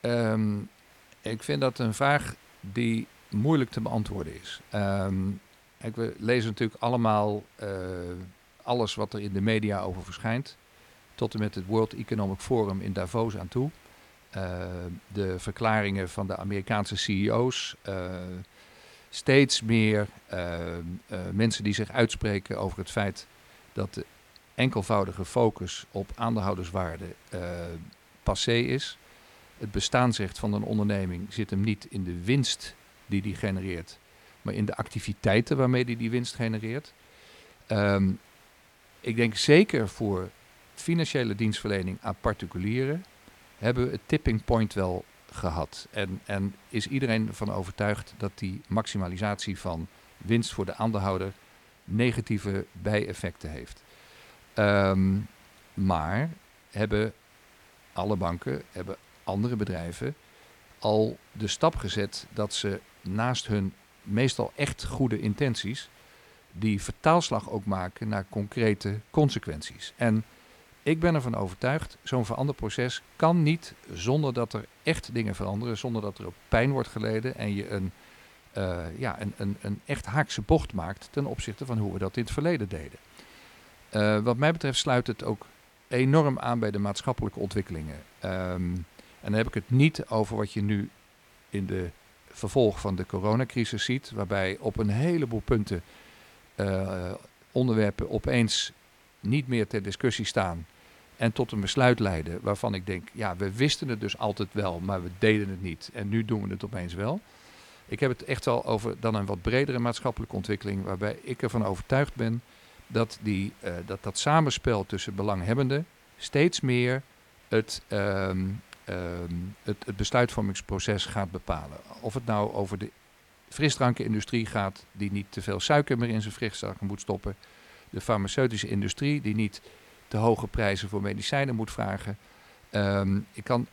ik vind dat een vraag die moeilijk te beantwoorden is. Um, ik, we lezen natuurlijk allemaal uh, alles wat er in de media over verschijnt tot en met het World Economic Forum in Davos aan toe, uh, de verklaringen van de Amerikaanse CEOs, uh, steeds meer uh, uh, mensen die zich uitspreken over het feit dat de enkelvoudige focus op aandeelhouderswaarde uh, passé is. Het bestaansrecht van een onderneming zit hem niet in de winst die die genereert, maar in de activiteiten waarmee die die winst genereert. Um, ik denk zeker voor Financiële dienstverlening aan particulieren hebben we het tipping point wel gehad en, en is iedereen van overtuigd dat die maximalisatie van winst voor de aandeelhouder negatieve bijeffecten heeft. Um, maar hebben alle banken hebben andere bedrijven al de stap gezet dat ze naast hun meestal echt goede intenties die vertaalslag ook maken naar concrete consequenties en ik ben ervan overtuigd, zo'n veranderproces kan niet zonder dat er echt dingen veranderen, zonder dat er ook pijn wordt geleden en je een, uh, ja, een, een, een echt haakse bocht maakt ten opzichte van hoe we dat in het verleden deden. Uh, wat mij betreft sluit het ook enorm aan bij de maatschappelijke ontwikkelingen. Um, en dan heb ik het niet over wat je nu in de vervolg van de coronacrisis ziet, waarbij op een heleboel punten uh, onderwerpen opeens... Niet meer ter discussie staan en tot een besluit leiden waarvan ik denk: ja, we wisten het dus altijd wel, maar we deden het niet en nu doen we het opeens wel. Ik heb het echt wel over dan een wat bredere maatschappelijke ontwikkeling, waarbij ik ervan overtuigd ben dat die, uh, dat, dat samenspel tussen belanghebbenden steeds meer het, um, um, het, het besluitvormingsproces gaat bepalen. Of het nou over de frisdrankenindustrie gaat, die niet te veel suiker meer in zijn frisdranken moet stoppen. De farmaceutische industrie die niet te hoge prijzen voor medicijnen moet vragen. Um, ik kan